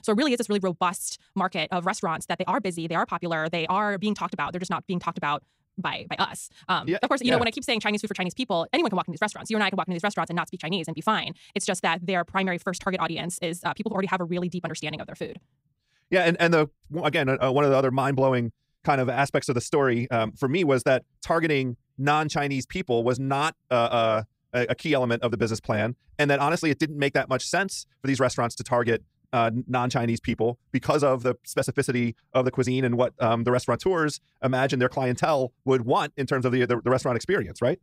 so it really is this really robust market of restaurants that they are busy they are popular they are being talked about they're just not being talked about by by us. Um yeah, of course you yeah. know when I keep saying Chinese food for Chinese people, anyone can walk into these restaurants. You and I can walk into these restaurants and not speak Chinese and be fine. It's just that their primary first target audience is uh people who already have a really deep understanding of their food. Yeah, and and the again, uh, one of the other mind-blowing kind of aspects of the story um for me was that targeting non-Chinese people was not uh, uh a key element of the business plan, and that honestly, it didn't make that much sense for these restaurants to target uh, non-Chinese people because of the specificity of the cuisine and what um, the restaurateurs imagine their clientele would want in terms of the, the the restaurant experience. Right?